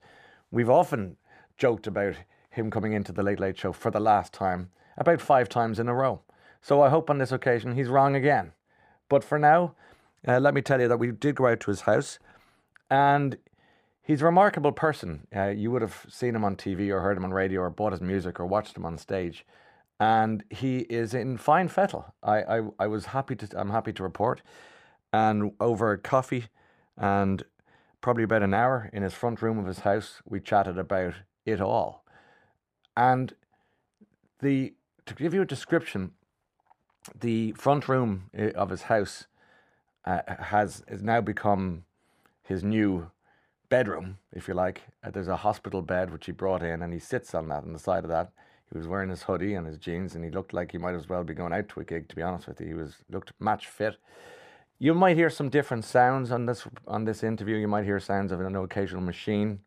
we've often joked about him coming into the Late Late Show for the last time, about five times in a row. So I hope on this occasion he's wrong again. But for now, uh, let me tell you that we did go out to his house and he's a remarkable person. Uh, you would have seen him on TV or heard him on radio or bought his music or watched him on stage and he is in fine fettle I, I, I was happy to i'm happy to report and over coffee and probably about an hour in his front room of his house we chatted about it all and the to give you a description the front room of his house uh, has has now become his new bedroom if you like there's a hospital bed which he brought in and he sits on that on the side of that he was wearing his hoodie and his jeans, and he looked like he might as well be going out to a gig. To be honest with you, he was looked match fit. You might hear some different sounds on this on this interview. You might hear sounds of an occasional machine